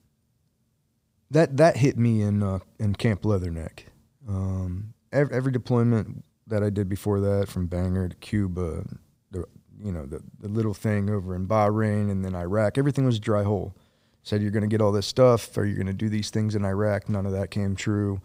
That, that hit me in, uh, in Camp Leatherneck. Um, every, every deployment that I did before that, from Bangor to Cuba, the, you know, the, the little thing over in Bahrain and then Iraq, everything was a dry hole. Said, you're going to get all this stuff. Are you going to do these things in Iraq? None of that came true.